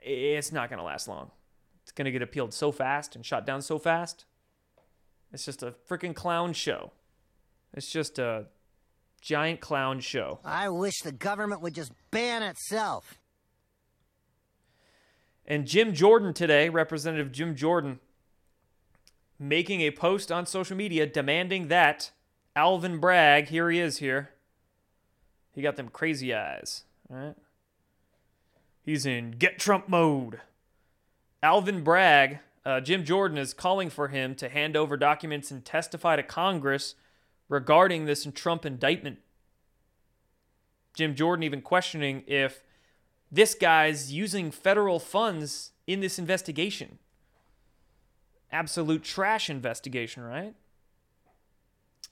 it's not going to last long. It's going to get appealed so fast and shot down so fast. It's just a freaking clown show. It's just a giant clown show. I wish the government would just ban itself. And Jim Jordan today, Representative Jim Jordan, making a post on social media demanding that Alvin Bragg, here he is, here. He got them crazy eyes, all right? He's in get Trump mode. Alvin Bragg, uh, Jim Jordan is calling for him to hand over documents and testify to Congress regarding this Trump indictment. Jim Jordan even questioning if. This guy's using federal funds in this investigation. Absolute trash investigation, right?